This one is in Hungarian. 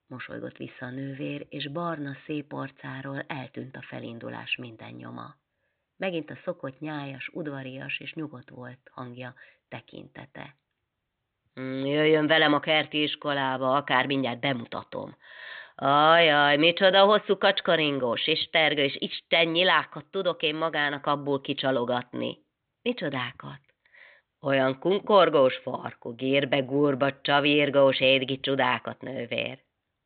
mosolygott vissza a nővér, és barna szép arcáról eltűnt a felindulás minden nyoma. Megint a szokott nyájas, udvarias és nyugodt volt hangja tekintete. Hmm, jöjjön velem a kerti iskolába, akár mindjárt bemutatom. Ajaj, micsoda hosszú kacskaringós, és tergő, és isten nyilákat tudok én magának abból kicsalogatni. Mi csodákat? Olyan kunkorgós farku, gérbe gurba, csavírgós, édgi csodákat, nővér.